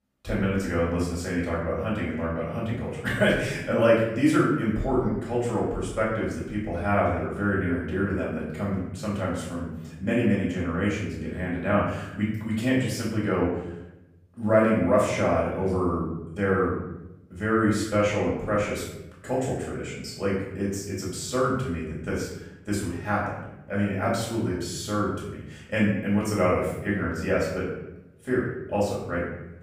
10 minutes ago and listen to Sandy talk about hunting and learn about hunting culture. and, like, these are important cultural perspectives that people have that are very near and dear to them that come sometimes from many, many generations and get handed down. We, we can't just simply go riding roughshod over their very special and precious cultural traditions. Like it's it's absurd to me that this this would happen. I mean absolutely absurd to me. And and what's it out of ignorance? Yes, but fear also, right?